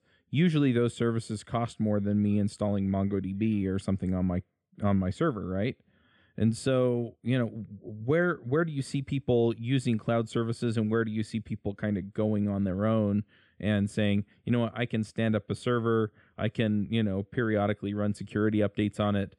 usually those services cost more than me installing MongoDB or something on my on my server right. And so you know, where, where do you see people using cloud services, and where do you see people kind of going on their own and saying, "You know what, I can stand up a server, I can, you know, periodically run security updates on it,